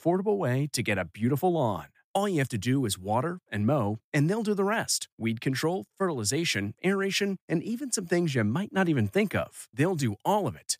way to get a beautiful lawn. All you have to do is water and mow, and they'll do the rest: weed control, fertilization, aeration, and even some things you might not even think of. They'll do all of it,